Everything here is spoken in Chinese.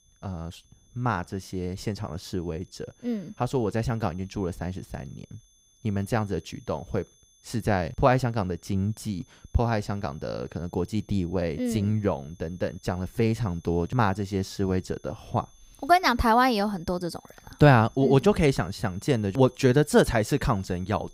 呃。骂这些现场的示威者，嗯，他说我在香港已经住了三十三年，你们这样子的举动会是在破坏香港的经济，破坏香港的可能国际地位、金融等等，嗯、讲了非常多骂这些示威者的话。我跟你讲，台湾也有很多这种人啊。对啊，我我就可以想想见的、嗯，我觉得这才是抗争要